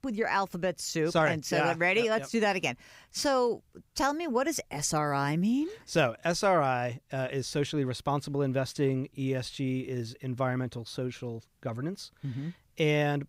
with your alphabet soup? Sorry. And am yeah. ready? Yep. Let's yep. do that again. So tell me, what does SRI mean? So SRI uh, is socially responsible investing, ESG is environmental social governance. Mm-hmm. And